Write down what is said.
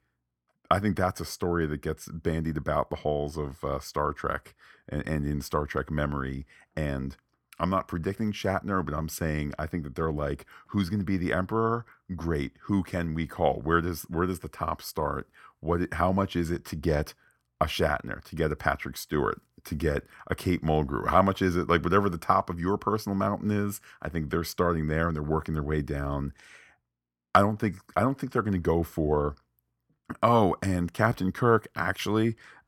I think that's a story that gets bandied about the halls of uh, Star Trek and, and in Star Trek memory. And I'm not predicting Shatner, but I'm saying I think that they're like, who's going to be the Emperor? Great, who can we call? Where does where does the top start? What? How much is it to get a Shatner? To get a Patrick Stewart? to get a Kate mulgrew how much is it like whatever the top of your personal mountain is i think they're starting there and they're working their way down i don't think i don't think they're going to go for oh and captain kirk actually